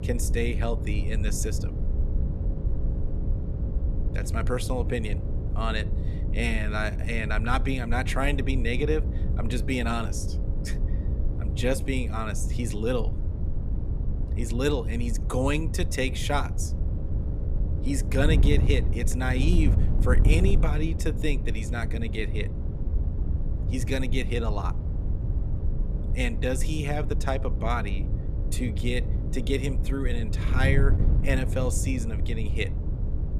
can stay healthy in this system. That's my personal opinion on it and I and I'm not being I'm not trying to be negative, I'm just being honest. I'm just being honest, he's little. He's little and he's going to take shots. He's going to get hit. It's naive for anybody to think that he's not going to get hit. He's going to get hit a lot. And does he have the type of body to get to get him through an entire NFL season of getting hit?